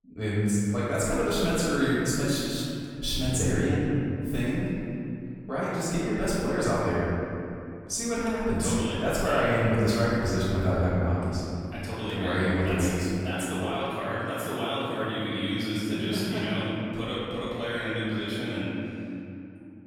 and like that's kind of a Schmetzer- Schmetzerian thing, right? Just get your best players out there, see what happens. Totally, that's where yeah. I am with the striker position without Yakamakis. I totally agree. Where I am with that's, the wheeze. that's the wild card. That's the wild card you can use is to just you know put a put a player in a new position, and